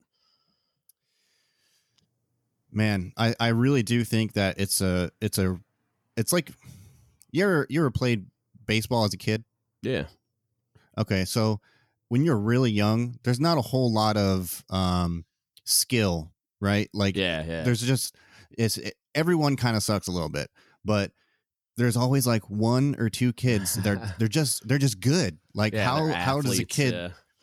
man I, I really do think that it's a it's a it's like you're ever, you're ever played baseball as a kid yeah okay so when you're really young there's not a whole lot of um skill right like yeah, yeah. there's just it's it, everyone kind of sucks a little bit, but there's always like one or two kids that they're they're just they're just good like yeah, how athletes, how does a kid